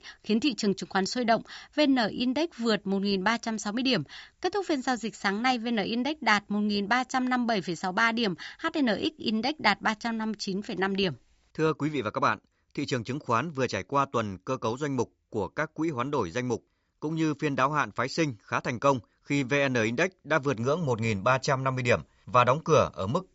khiến thị trường chứng khoán sôi động. VN Index vượt 1.360 điểm. Kết thúc phiên giao dịch sáng nay, VN Index đạt 1.357,63 điểm, HNX Index đạt 359,5 điểm. Thưa quý vị và các bạn, thị trường chứng khoán vừa trải qua tuần cơ cấu danh mục của các quỹ hoán đổi danh mục cũng như phiên đáo hạn phái sinh khá thành công khi VN Index đã vượt ngưỡng 1.350 điểm, và đóng cửa ở mức